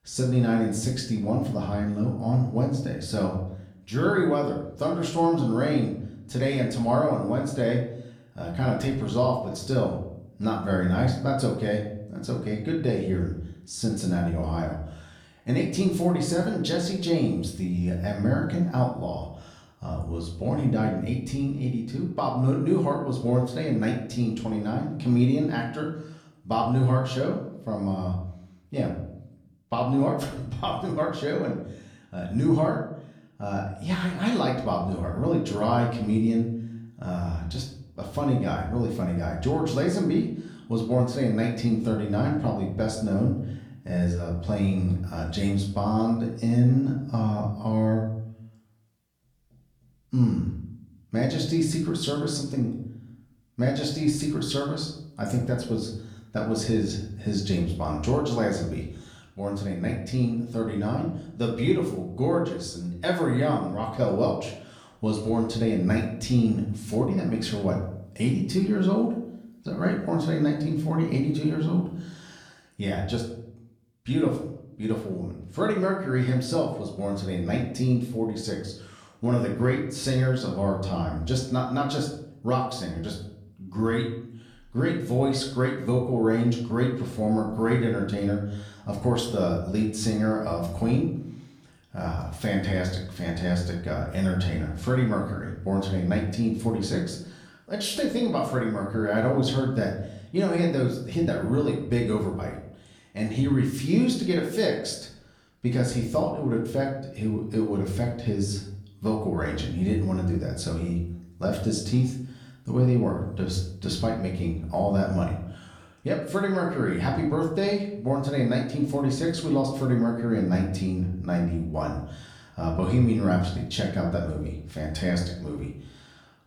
79 and 61 for the high and low on Wednesday. So dreary weather, thunderstorms and rain. Today and tomorrow and Wednesday uh, kind of tapers off but still not very nice. That's okay. That's okay. Good day here in Cincinnati, Ohio. In 1847, Jesse James, the American outlaw, uh was born. He died in 1882. Bob Newhart was born today in 1929, comedian actor, Bob Newhart show from uh yeah, Bob Newhart from the Bob Newhart show and uh Newhart uh, yeah, I, I liked Bob Newhart. Really dry comedian. Uh, just a funny guy, really funny guy. George Lazenby was born today in 1939, probably best known as uh, playing uh, James Bond in uh our mm, Majesty Secret Service, something. Majesty's Secret Service. I think that's was that was his his James Bond, George Lazenby. Born today in 1939, the beautiful, gorgeous and ever young Raquel Welch was born today in 1940 that makes her what? 82 years old? Is that right? Born today in 1940, 82 years old? Yeah, just beautiful, beautiful woman. Freddie Mercury himself was born today in 1946, one of the great singers of our time, just not not just rock singer, just great Great voice, great vocal range, great performer, great entertainer. Of course, the lead singer of Queen, uh, fantastic, fantastic uh, entertainer, Freddie Mercury, born today in nineteen forty-six. Interesting thing about Freddie Mercury, I'd always heard that you know he had those, he had that really big overbite, and he refused to get it fixed because he thought it would affect it, it would affect his vocal range, and he didn't want to do that, so he left his teeth. The way they were just despite making all that money yep Freddie Mercury happy birthday born today in 1946 we lost Freddie Mercury in 1991 uh, Bohemian Rhapsody check out that movie fantastic movie